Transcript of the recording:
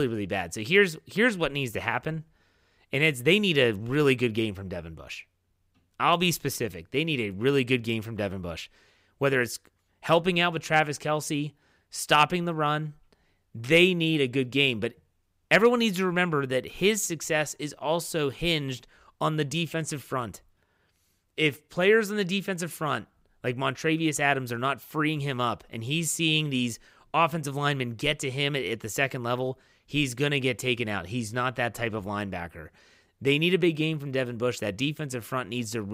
really bad. So here's here's what needs to happen. And it's they need a really good game from Devin Bush. I'll be specific. They need a really good game from Devin Bush. Whether it's helping out with Travis Kelsey, stopping the run, they need a good game. But Everyone needs to remember that his success is also hinged on the defensive front. If players on the defensive front, like Montravious Adams, are not freeing him up and he's seeing these offensive linemen get to him at the second level, he's going to get taken out. He's not that type of linebacker. They need a big game from Devin Bush. That defensive front needs to